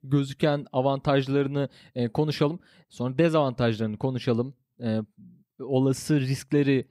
gözüken avantajlarını konuşalım. Sonra dezavantajlarını konuşalım. Olası riskleri